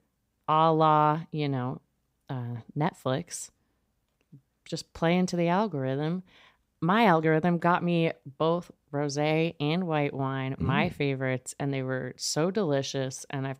a la, you know, uh, Netflix just play into the algorithm my algorithm got me both rosé and white wine mm. my favorites and they were so delicious and